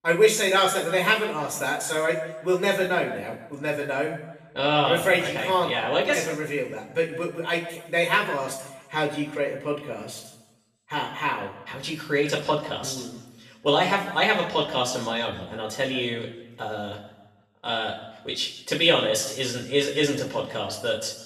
I wish they'd asked that, but they haven't asked that. So I we'll never know now. We'll never know. Oh, I'm afraid okay. you can't yeah, well, I guess... ever reveal that. But, but, but I, they have asked, how do you create a podcast? How how? How do you create a podcast? Mm. Well, I have I have a podcast of my own, and I'll tell you uh uh which, to be honest, isn't is not is not a podcast that